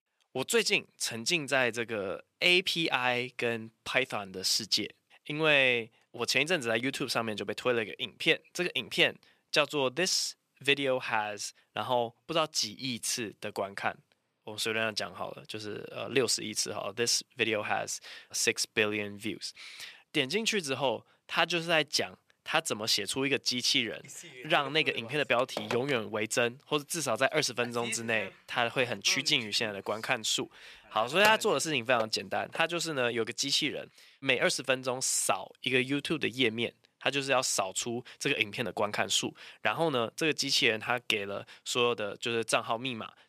。我最近沉浸在这个 API 跟 Python 的世界，因为我前一阵子在 YouTube 上面就被推了一个影片，这个影片叫做 This Video Has，然后不知道几亿次的观看，我们随便要讲好了，就是呃六十亿次哈，This Video Has Six Billion Views。点进去之后。他就是在讲他怎么写出一个机器人，让那个影片的标题永远为真，或者至少在二十分钟之内，他会很趋近于现在的观看数。好，所以他做的事情非常简单，他就是呢有个机器人，每二十分钟扫一个 YouTube 的页面，他就是要扫出这个影片的观看数。然后呢，这个机器人他给了所有的就是账号密码。